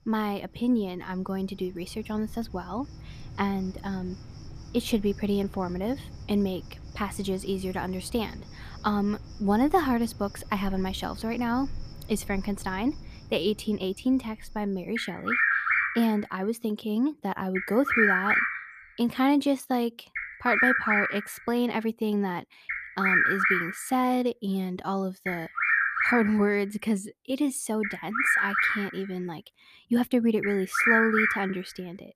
my opinion. I'm going to do research on this as well. And um, it should be pretty informative and make passages easier to understand. Um, One of the hardest books I have on my shelves right now is Frankenstein, the 1818 text by Mary Shelley. And I was thinking that I would go through that and kind of just like part by part explain everything that um, is being said and all of the hard words cuz it is so dense. I can't even like you have to read it really slowly to understand it.